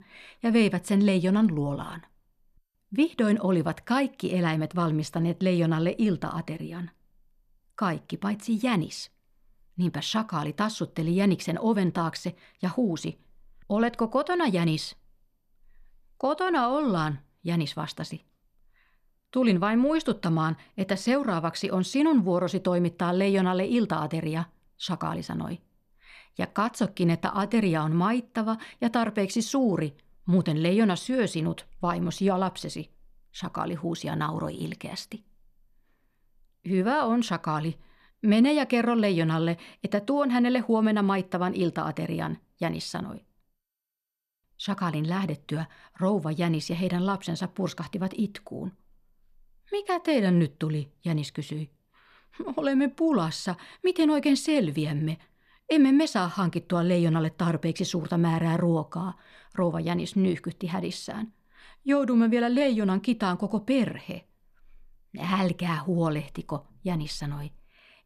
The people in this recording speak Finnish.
ja veivät sen leijonan luolaan. Vihdoin olivat kaikki eläimet valmistaneet leijonalle iltaaterian. Kaikki paitsi jänis. Niinpä Shakaali tassutteli jäniksen oven taakse ja huusi: Oletko kotona, jänis? Kotona ollaan, jänis vastasi. Tulin vain muistuttamaan, että seuraavaksi on sinun vuorosi toimittaa leijonalle iltaateria, sakaali sanoi. Ja katsokin, että ateria on maittava ja tarpeeksi suuri, muuten leijona syö sinut, vaimosi ja lapsesi, sakaali huusi ja nauroi ilkeästi. Hyvä on, sakaali. Mene ja kerro leijonalle, että tuon hänelle huomenna maittavan iltaaterian, Jänis sanoi. Sakaalin lähdettyä rouva Jänis ja heidän lapsensa purskahtivat itkuun. Mikä teidän nyt tuli? Jänis kysyi. Olemme pulassa. Miten oikein selviämme? Emme me saa hankittua leijonalle tarpeeksi suurta määrää ruokaa, rouva Jänis nyyhkytti hädissään. Joudumme vielä leijonan kitaan koko perhe. Älkää huolehtiko, Jänis sanoi.